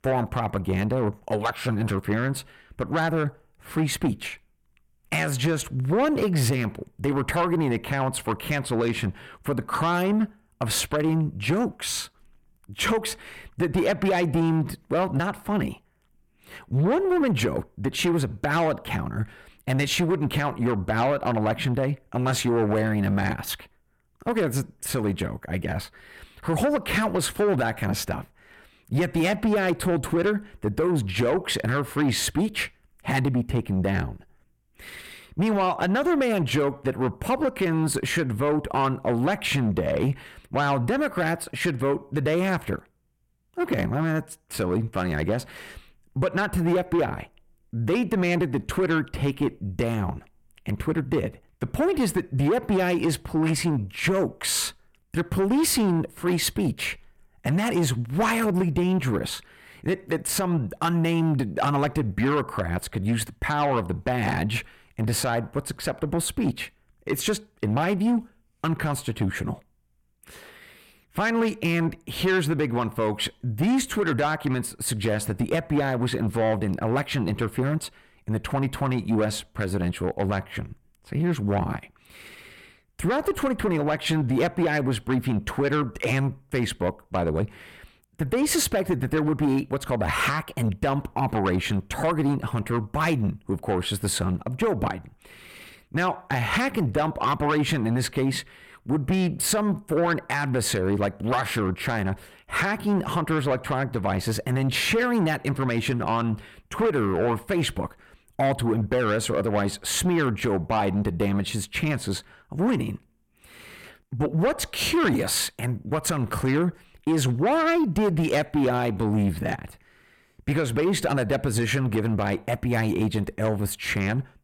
foreign propaganda or election interference, but rather free speech. As just one example, they were targeting accounts for cancellation for the crime of spreading jokes. Jokes that the FBI deemed, well, not funny. One woman joked that she was a ballot counter and that she wouldn't count your ballot on Election Day unless you were wearing a mask. Okay, that's a silly joke, I guess. Her whole account was full of that kind of stuff. Yet the FBI told Twitter that those jokes and her free speech had to be taken down. Meanwhile, another man joked that Republicans should vote on election day while Democrats should vote the day after. Okay, well, I mean, that's silly, funny I guess. but not to the FBI. They demanded that Twitter take it down. and Twitter did. The point is that the FBI is policing jokes. They're policing free speech, and that is wildly dangerous that it, some unnamed unelected bureaucrats could use the power of the badge. And decide what's acceptable speech. It's just, in my view, unconstitutional. Finally, and here's the big one, folks these Twitter documents suggest that the FBI was involved in election interference in the 2020 U.S. presidential election. So here's why. Throughout the 2020 election, the FBI was briefing Twitter and Facebook, by the way. That they suspected that there would be what's called a hack and dump operation targeting Hunter Biden, who, of course, is the son of Joe Biden. Now, a hack and dump operation in this case would be some foreign adversary like Russia or China hacking Hunter's electronic devices and then sharing that information on Twitter or Facebook, all to embarrass or otherwise smear Joe Biden to damage his chances of winning. But what's curious and what's unclear. Is why did the FBI believe that? Because, based on a deposition given by FBI agent Elvis Chan,